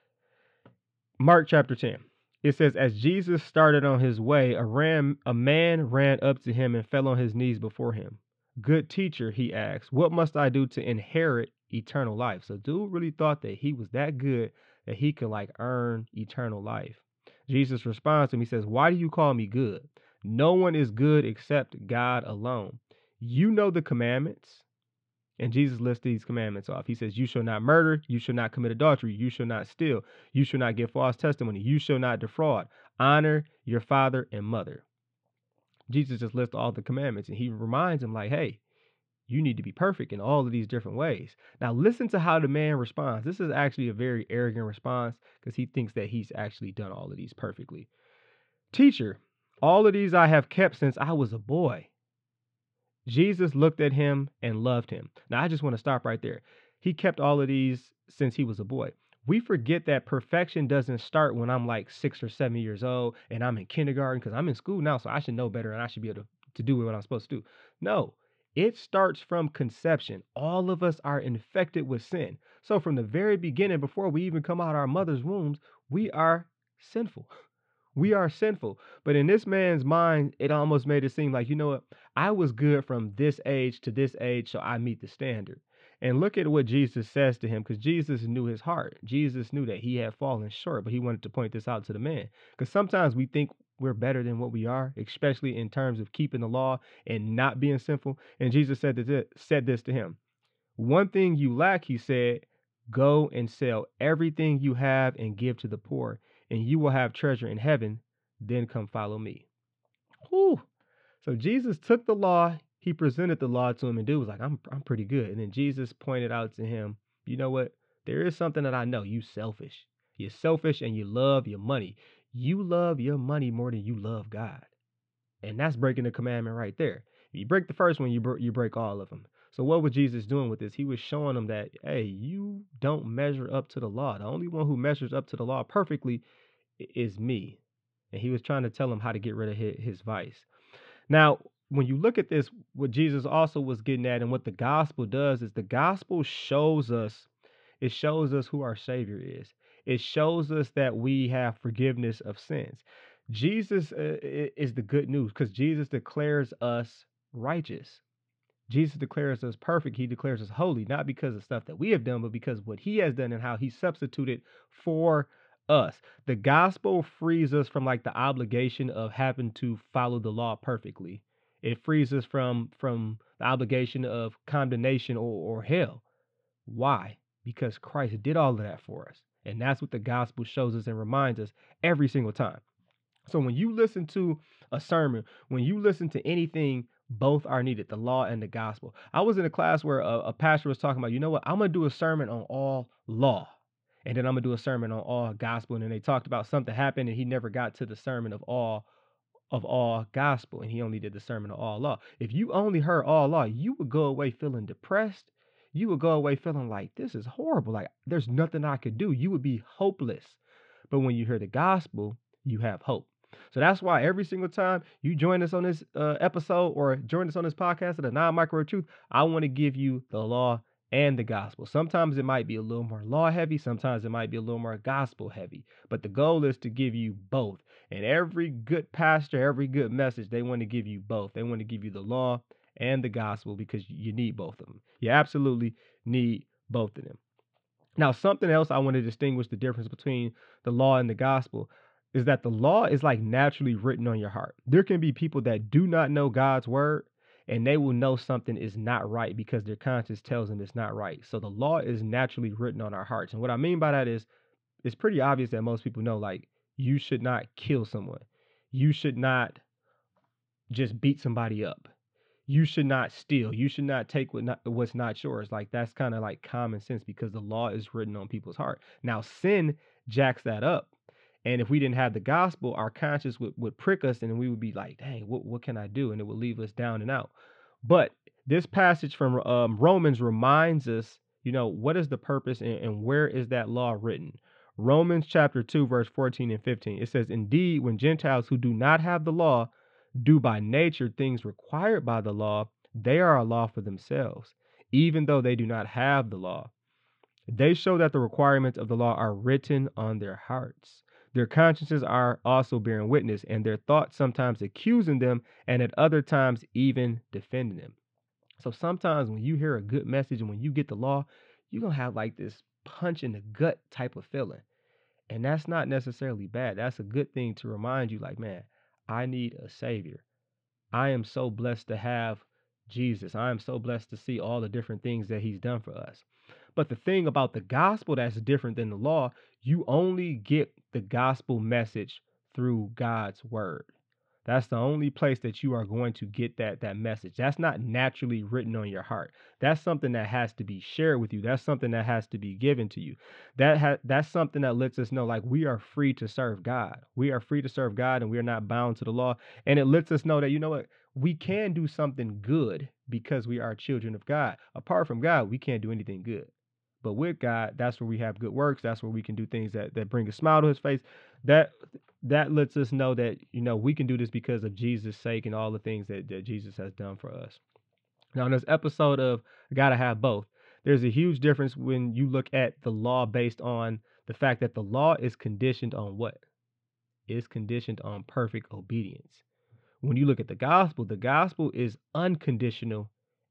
mark chapter 10 it says, as Jesus started on his way, a ram, a man ran up to him and fell on his knees before him. Good teacher, he asks, What must I do to inherit eternal life? So dude really thought that he was that good that he could like earn eternal life. Jesus responds to him, he says, Why do you call me good? No one is good except God alone. You know the commandments. And Jesus lists these commandments off. He says, You shall not murder, you shall not commit adultery, you shall not steal, you shall not give false testimony, you shall not defraud. Honor your father and mother. Jesus just lists all the commandments and he reminds him, like, hey, you need to be perfect in all of these different ways. Now listen to how the man responds. This is actually a very arrogant response because he thinks that he's actually done all of these perfectly. Teacher, all of these I have kept since I was a boy. Jesus looked at him and loved him. Now, I just want to stop right there. He kept all of these since he was a boy. We forget that perfection doesn't start when I'm like six or seven years old and I'm in kindergarten because I'm in school now, so I should know better and I should be able to, to do what I'm supposed to do. No, it starts from conception. All of us are infected with sin. So, from the very beginning, before we even come out of our mother's wombs, we are sinful. We are sinful. But in this man's mind, it almost made it seem like, you know what? I was good from this age to this age, so I meet the standard. And look at what Jesus says to him, because Jesus knew his heart. Jesus knew that he had fallen short, but he wanted to point this out to the man. Because sometimes we think we're better than what we are, especially in terms of keeping the law and not being sinful. And Jesus said this to him One thing you lack, he said. Go and sell everything you have and give to the poor, and you will have treasure in heaven. Then come follow me. Ooh. So Jesus took the law, he presented the law to him, and dude was like, I'm, I'm pretty good. And then Jesus pointed out to him, You know what? There is something that I know you selfish. You're selfish, and you love your money. You love your money more than you love God. And that's breaking the commandment right there. You break the first one, you break all of them. So, what was Jesus doing with this? He was showing them that, hey, you don't measure up to the law. The only one who measures up to the law perfectly is me. And he was trying to tell them how to get rid of his vice. Now, when you look at this, what Jesus also was getting at and what the gospel does is the gospel shows us, it shows us who our Savior is, it shows us that we have forgiveness of sins. Jesus is the good news because Jesus declares us righteous. Jesus declares us perfect. He declares us holy, not because of stuff that we have done, but because of what he has done and how he substituted for us. The gospel frees us from like the obligation of having to follow the law perfectly. It frees us from, from the obligation of condemnation or, or hell. Why? Because Christ did all of that for us. And that's what the gospel shows us and reminds us every single time. So when you listen to a sermon, when you listen to anything, both are needed—the law and the gospel. I was in a class where a, a pastor was talking about, you know what? I'm gonna do a sermon on all law, and then I'm gonna do a sermon on all gospel. And then they talked about something happened, and he never got to the sermon of all, of all gospel, and he only did the sermon of all law. If you only heard all law, you would go away feeling depressed. You would go away feeling like this is horrible. Like there's nothing I could do. You would be hopeless. But when you hear the gospel, you have hope. So that's why every single time you join us on this uh, episode or join us on this podcast of the Non Micro Truth, I want to give you the law and the gospel. Sometimes it might be a little more law heavy, sometimes it might be a little more gospel heavy, but the goal is to give you both. And every good pastor, every good message, they want to give you both. They want to give you the law and the gospel because you need both of them. You absolutely need both of them. Now, something else I want to distinguish the difference between the law and the gospel is that the law is like naturally written on your heart there can be people that do not know god's word and they will know something is not right because their conscience tells them it's not right so the law is naturally written on our hearts and what i mean by that is it's pretty obvious that most people know like you should not kill someone you should not just beat somebody up you should not steal you should not take what not, what's not yours like that's kind of like common sense because the law is written on people's heart now sin jacks that up and if we didn't have the gospel, our conscience would, would prick us and we would be like, dang, hey, what, what can I do? And it would leave us down and out. But this passage from um, Romans reminds us, you know, what is the purpose and, and where is that law written? Romans chapter 2, verse 14 and 15. It says, indeed, when Gentiles who do not have the law do by nature things required by the law, they are a law for themselves, even though they do not have the law. They show that the requirements of the law are written on their hearts. Their consciences are also bearing witness, and their thoughts sometimes accusing them, and at other times even defending them. So sometimes when you hear a good message and when you get the law, you're going to have like this punch in the gut type of feeling. And that's not necessarily bad. That's a good thing to remind you like, man, I need a savior. I am so blessed to have. Jesus. I am so blessed to see all the different things that he's done for us. But the thing about the gospel that's different than the law, you only get the gospel message through God's word. That's the only place that you are going to get that, that message. That's not naturally written on your heart. That's something that has to be shared with you. That's something that has to be given to you. That ha- that's something that lets us know like we are free to serve God. We are free to serve God and we are not bound to the law. And it lets us know that, you know what? We can do something good because we are children of God. Apart from God, we can't do anything good but with god that's where we have good works that's where we can do things that, that bring a smile to his face that that lets us know that you know we can do this because of jesus sake and all the things that that jesus has done for us now in this episode of gotta have both there's a huge difference when you look at the law based on the fact that the law is conditioned on what it's conditioned on perfect obedience when you look at the gospel the gospel is unconditional